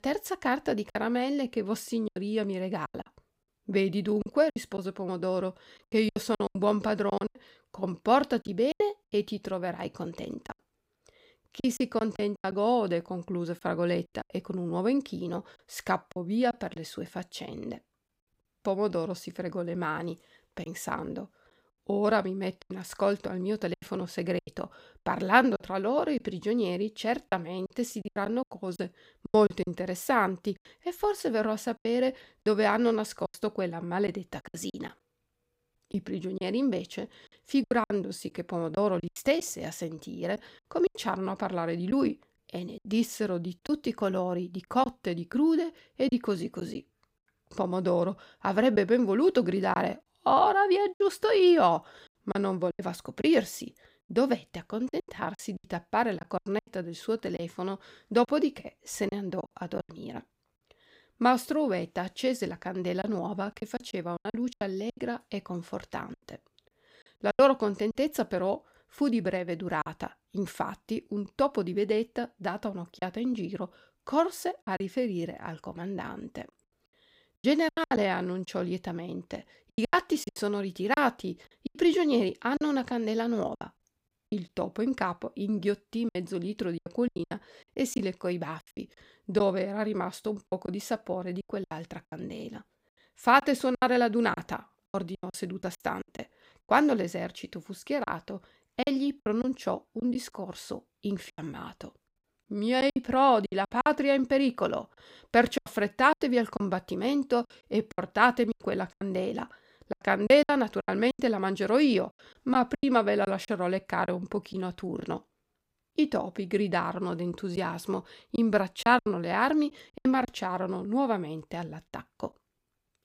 terza carta di caramelle che Vossignoria mi regala. Vedi dunque, rispose Pomodoro, che io sono un buon padrone, comportati bene e ti troverai contenta. Chi si contenta gode, concluse Fragoletta, e con un nuovo inchino scappò via per le sue faccende. Pomodoro si fregò le mani, pensando. Ora mi metto in ascolto al mio telefono segreto. Parlando tra loro i prigionieri certamente si diranno cose molto interessanti e forse verrò a sapere dove hanno nascosto quella maledetta casina. I prigionieri invece, figurandosi che Pomodoro li stesse a sentire, cominciarono a parlare di lui e ne dissero di tutti i colori, di cotte, di crude e di così così. Pomodoro avrebbe ben voluto gridare. Ora vi aggiusto io. Ma non voleva scoprirsi, dovette accontentarsi di tappare la cornetta del suo telefono, dopodiché se ne andò a dormire. Maostro Uvetta accese la candela nuova che faceva una luce allegra e confortante. La loro contentezza però fu di breve durata, infatti un topo di vedetta, data un'occhiata in giro, corse a riferire al comandante. Generale annunciò lietamente. I gatti si sono ritirati. I prigionieri hanno una candela nuova. Il topo in capo inghiottì mezzo litro di acolina e si leccò i baffi, dove era rimasto un poco di sapore di quell'altra candela. Fate suonare la dunata, ordinò seduta stante. Quando l'esercito fu schierato, egli pronunciò un discorso infiammato. Miei prodi, la patria è in pericolo, perciò affrettatevi al combattimento e portatemi quella candela. La candela naturalmente la mangerò io, ma prima ve la lascerò leccare un pochino a turno. I topi gridarono d'entusiasmo, imbracciarono le armi e marciarono nuovamente all'attacco.